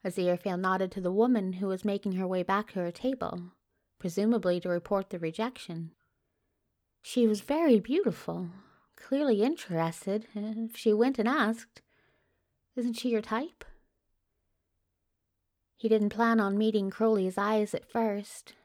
as nodded to the woman who was making her way back to her table, presumably to report the rejection. She was very beautiful, clearly interested, and if she went and asked, isn't she your type? He didn't plan on meeting Crowley's eyes at first